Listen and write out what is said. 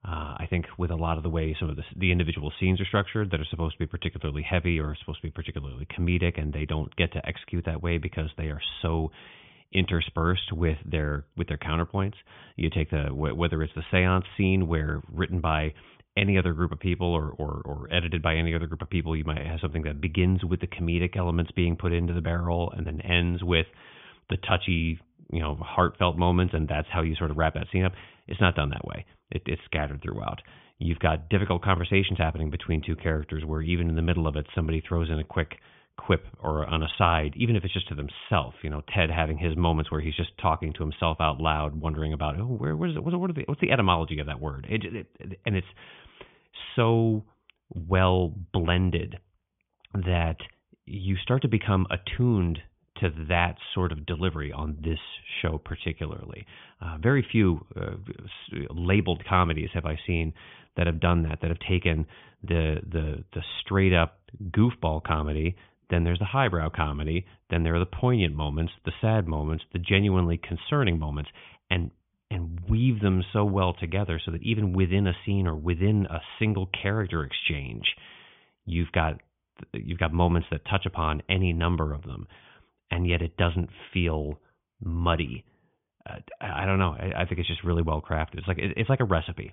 Uh, I think with a lot of the way some of the, the individual scenes are structured that are supposed to be particularly heavy or supposed to be particularly comedic, and they don't get to execute that way because they are so interspersed with their with their counterpoints. You take the whether it's the séance scene, where written by any other group of people or, or or edited by any other group of people, you might have something that begins with the comedic elements being put into the barrel and then ends with the touchy. You know, heartfelt moments, and that's how you sort of wrap that scene up. It's not done that way. It, it's scattered throughout. You've got difficult conversations happening between two characters, where even in the middle of it, somebody throws in a quick quip or an aside, even if it's just to themselves. You know, Ted having his moments where he's just talking to himself out loud, wondering about oh, where was what it, what, what are the, what's the etymology of that word, it, it, it, and it's so well blended that you start to become attuned. To that sort of delivery on this show particularly, uh, very few uh, labeled comedies have I seen that have done that that have taken the, the the straight up goofball comedy, then there's the highbrow comedy, then there are the poignant moments, the sad moments, the genuinely concerning moments and and weave them so well together so that even within a scene or within a single character exchange you've got you've got moments that touch upon any number of them. And yet, it doesn't feel muddy. Uh, I don't know. I, I think it's just really well crafted. It's like it, it's like a recipe.